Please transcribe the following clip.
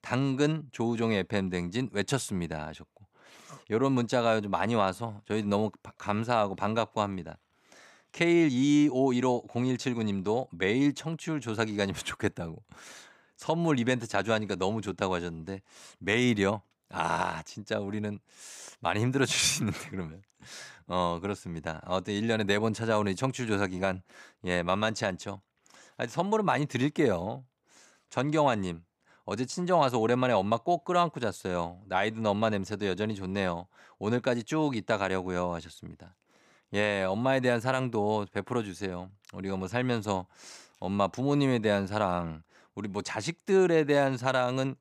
당근 조우종의 FM대행진 외쳤습니다. 하셨고. 이런 문자가 요 많이 와서 저희도 너무 감사하고 반갑고 합니다. K125150179 님도 매일 청출조사기간이면 좋겠다고. 선물 이벤트 자주 하니까 너무 좋다고 하셨는데, 매일이요? 아, 진짜 우리는 많이 힘들어 주시는데, 그러면. 어, 그렇습니다. 어무 1년에 4번 찾아오는 청출조사기간, 예, 만만치 않죠. 선물은 많이 드릴게요. 전경화 님, 어제 친정 와서 오랜만에 엄마 꼭 끌어안고 잤어요. 나이든 엄마 냄새도 여전히 좋네요. 오늘까지 쭉 있다 가려고요. 하셨습니다. 예, 엄마에 대한 사랑도 베풀어 주세요. 우리가 뭐 살면서 엄마, 부모님에 대한 사랑, 우리 뭐 자식들에 대한 사랑은